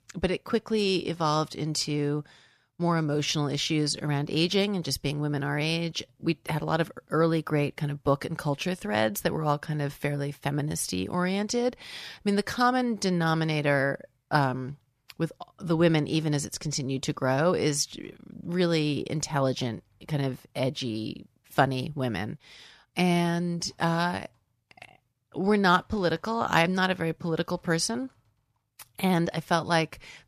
but it quickly evolved into more emotional issues around aging and just being women our age. We had a lot of early, great kind of book and culture threads that were all kind of fairly feminist oriented. I mean, the common denominator. Um, with the women even as it's continued to grow is really intelligent kind of edgy funny women and uh, we're not political i'm not a very political person and i felt like